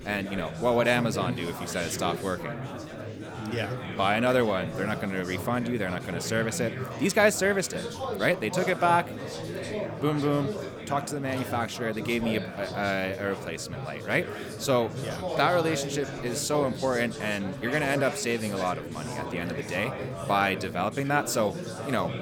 and you know what would amazon do if you said it stopped working yeah buy another one they're not going to refund you they're not going to service it these guys serviced it right they took it back boom boom talked to the manufacturer they gave me a, a, a replacement light right so yeah that relationship is so important and you're going to end up saving a lot of money at the end of the day by developing that so you know